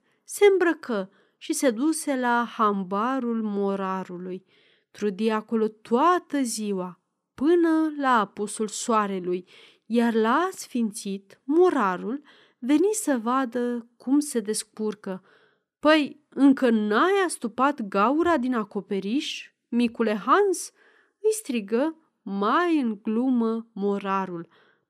se îmbrăcă și se duse la hambarul morarului. trudia acolo toată ziua, până la apusul soarelui, iar la sfințit, morarul veni să vadă cum se descurcă. Păi, încă n-ai astupat gaura din acoperiș, micule Hans?" îi strigă mai în glumă morarul.